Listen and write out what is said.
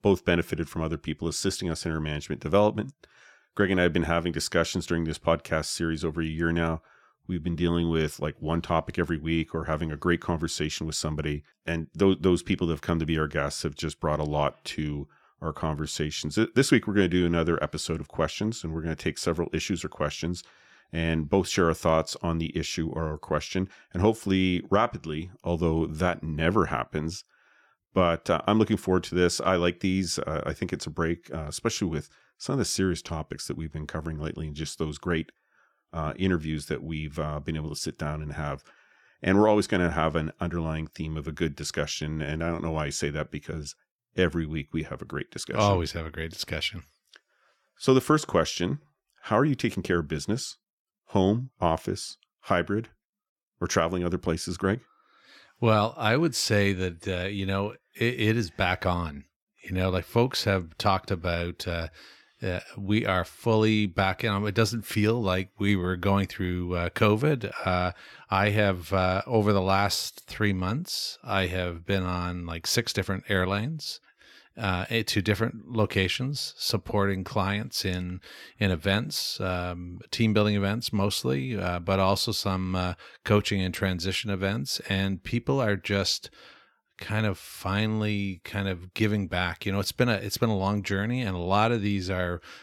both benefited from other people assisting us in our management development greg and i have been having discussions during this podcast series over a year now We've been dealing with like one topic every week or having a great conversation with somebody and those those people that have come to be our guests have just brought a lot to our conversations this week we're gonna do another episode of questions and we're gonna take several issues or questions and both share our thoughts on the issue or our question and hopefully rapidly although that never happens but uh, I'm looking forward to this I like these uh, I think it's a break uh, especially with some of the serious topics that we've been covering lately and just those great uh, interviews that we've uh, been able to sit down and have. And we're always going to have an underlying theme of a good discussion. And I don't know why I say that because every week we have a great discussion. I always have a great discussion. So the first question, how are you taking care of business, home, office, hybrid, or traveling other places, Greg? Well, I would say that, uh, you know, it, it is back on, you know, like folks have talked about, uh, yeah, we are fully back in you know, it doesn't feel like we were going through uh, covid uh, i have uh, over the last three months i have been on like six different airlines uh, to different locations supporting clients in in events um, team building events mostly uh, but also some uh, coaching and transition events and people are just kind of finally kind of giving back you know it's been a it's been a long journey and a lot of these are